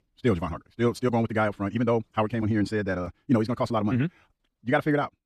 Still Javon Hargrove. Still still going with the guy up front, even though Howard came on here and said that uh you know he's going to cost a lot of money. Mm-hmm. You got to figure it out.